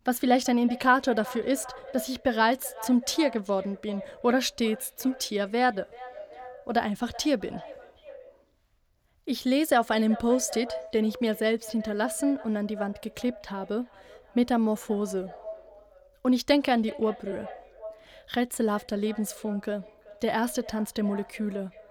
Was vielleicht ein Indikator dafür ist, dass ich bereits zum Tier geworden bin oder stets zum Tier werde oder einfach Tier bin. Ich lese auf einem Post-it, den ich mir selbst hinterlassen und an die Wand geklebt habe, Metamorphose. Und ich denke an die Urbrühe. Rätselhafter Lebensfunke, der erste Tanz der Moleküle.